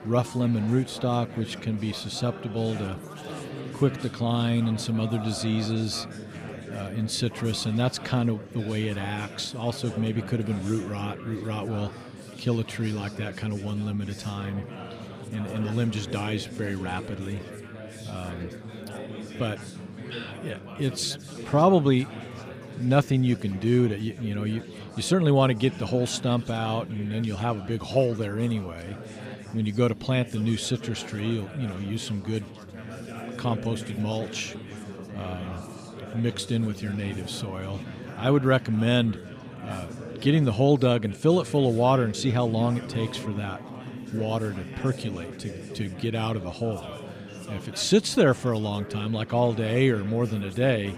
rough lemon root stock which can be susceptible to quick decline and some other diseases uh, in citrus and that's kind of the way it acts also maybe it could have been root rot root rot will kill a tree like that kind of one limb at a time and, and the limb just dies very rapidly um but it, it's probably nothing you can do to, you, you know you you certainly want to get the whole stump out and then you'll have a big hole there anyway when you go to plant the new citrus tree you'll you know use some good composted mulch um, mixed in with your native soil i would recommend uh, getting the hole dug and fill it full of water and see how long it takes for that water to percolate to to get out of the hole if it sits there for a long time, like all day or more than a day,